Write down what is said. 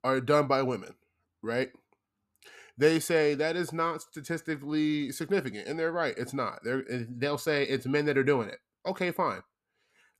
are done by women, right? They say that is not statistically significant, and they're right; it's not. They they'll say it's men that are doing it. Okay, fine.